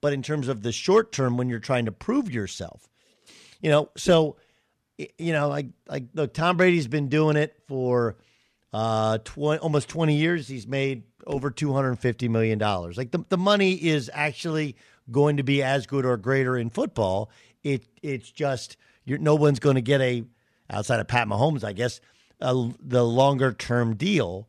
But in terms of the short term, when you're trying to prove yourself, you know. So, you know, like like look, Tom Brady's been doing it for uh, 20, almost twenty years. He's made over two hundred fifty million dollars. Like the the money is actually going to be as good or greater in football. It, it's just, you're, no one's going to get a, outside of Pat Mahomes, I guess, a, the longer term deal.